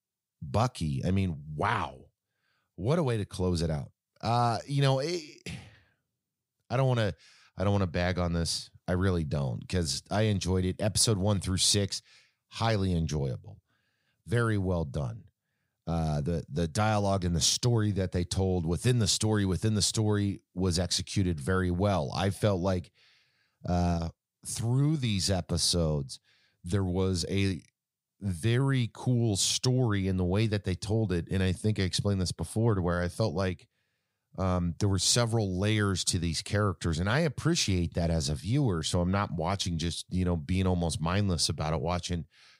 bucky i mean wow what a way to close it out uh, you know it, i don't want to i don't want to bag on this i really don't because i enjoyed it episode one through six highly enjoyable very well done uh, the the dialogue and the story that they told within the story within the story was executed very well. I felt like uh through these episodes, there was a very cool story in the way that they told it, and I think I explained this before to where I felt like um, there were several layers to these characters, and I appreciate that as a viewer. So I'm not watching just you know being almost mindless about it, watching